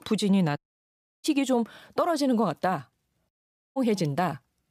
나타나고 의식이 좀 떨어지는 것 같다. 몽롱해진다.